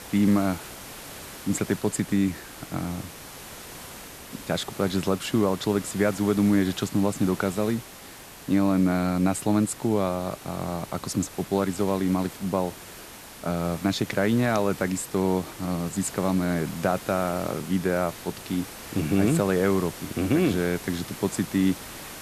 tým, tým sa tie pocity a, ťažko povedať, že zlepšujú, ale človek si viac uvedomuje, že čo sme vlastne dokázali. Nielen na Slovensku a, a ako sme spopularizovali malý futbal v našej krajine, ale takisto získavame data, videá, fotky uh-huh. aj z celej Európy. Uh-huh. Takže, takže tie pocity...